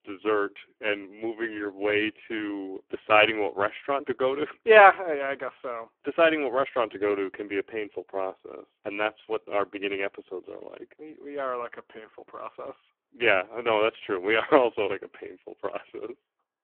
dessert and moving your way to deciding what restaurant to go to. Yeah, yeah I guess so. Deciding what restaurant to go to can be a painful process. And that's what our beginning episodes are like. We, we are like a painful process. Yeah, no, that's true. We are also like a painful process